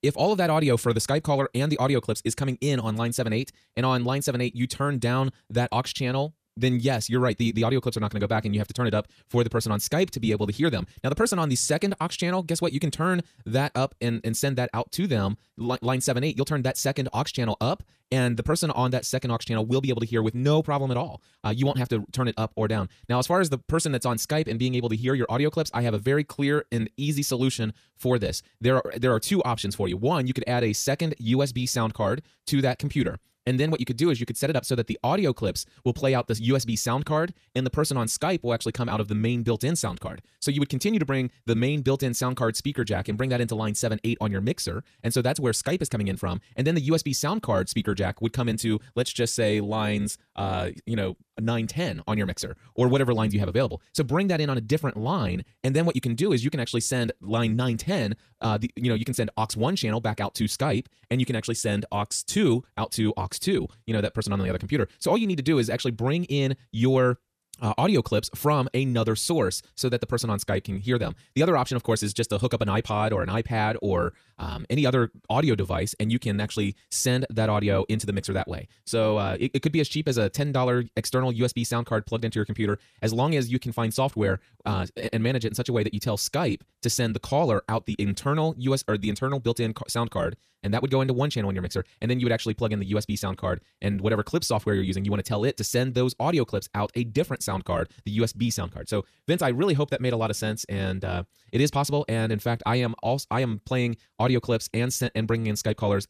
if all of that audio for the skype caller and the audio clips is coming in on line seven eight and on line seven eight you turn down that aux channel then, yes, you're right. The The audio clips are not going to go back, and you have to turn it up for the person on Skype to be able to hear them. Now, the person on the second aux channel, guess what? You can turn that up and, and send that out to them. Li- line seven, eight, you'll turn that second aux channel up, and the person on that second aux channel will be able to hear with no problem at all. Uh, you won't have to turn it up or down. Now, as far as the person that's on Skype and being able to hear your audio clips, I have a very clear and easy solution for this. There are there are two options for you. One, you could add a second USB sound card to that computer. And then what you could do is you could set it up so that the audio clips will play out this USB sound card and the person on Skype will actually come out of the main built-in sound card. So, you would continue to bring the main built in sound card speaker jack and bring that into line seven, eight on your mixer. And so that's where Skype is coming in from. And then the USB sound card speaker jack would come into, let's just say, lines, uh, you know, nine, 10 on your mixer or whatever lines you have available. So, bring that in on a different line. And then what you can do is you can actually send line nine, 10. Uh, the you know you can send aux one channel back out to skype and you can actually send aux two out to aux two you know that person on the other computer so all you need to do is actually bring in your uh, audio clips from another source so that the person on skype can hear them the other option of course is just to hook up an ipod or an ipad or um, any other audio device, and you can actually send that audio into the mixer that way. So uh, it, it could be as cheap as a ten dollar external USB sound card plugged into your computer, as long as you can find software uh, and manage it in such a way that you tell Skype to send the caller out the internal US or the internal built-in ca- sound card, and that would go into one channel in your mixer, and then you would actually plug in the USB sound card and whatever clip software you're using you want to tell it to send those audio clips out a different sound card the usb sound card so vince i really hope that made a lot of sense and uh, it is possible and in fact i am also, i am playing audio clips and sent, and bringing in skype callers